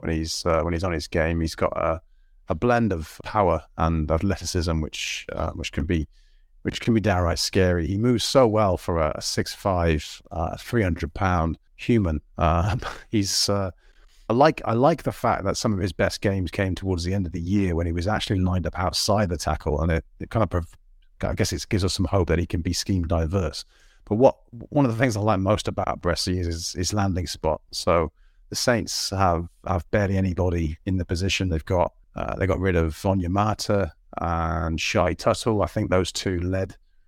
he's uh, when he's on his game he's got a, a blend of power and athleticism which uh, which can be which can be downright scary he moves so well for a 6'5", uh, 300 pound human uh, he's uh, I like I like the fact that some of his best games came towards the end of the year when he was actually lined up outside the tackle and it, it kind of prev- I guess it gives us some hope that he can be scheme diverse. But what one of the things I like most about Bressy is his landing spot. So the Saints have, have barely anybody in the position they've got. Uh, they got rid of Von Yamata and Shai Tuttle. I think those two led